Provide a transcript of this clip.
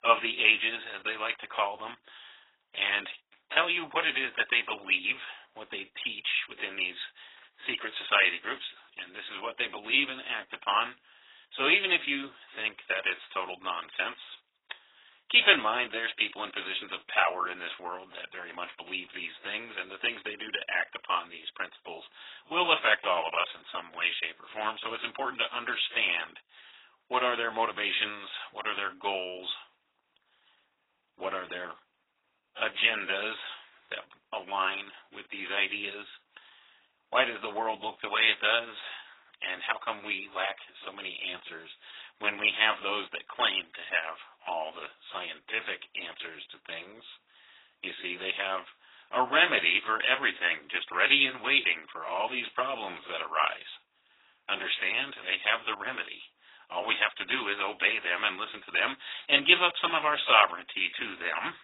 of the ages, as they like to call them, and tell you what it is that they believe, what they teach within these secret society groups. And this is what they believe and act upon. So even if you think that it's total nonsense, Keep in mind, there's people in positions of power in this world that very much believe these things, and the things they do to act upon these principles will affect all of us in some way, shape, or form. So it's important to understand what are their motivations, what are their goals, what are their agendas that align with these ideas, why does the world look the way it does, and how come we lack so many answers when we have those that claim to have. All the scientific answers to things. You see, they have a remedy for everything, just ready and waiting for all these problems that arise. Understand? They have the remedy. All we have to do is obey them and listen to them and give up some of our sovereignty to them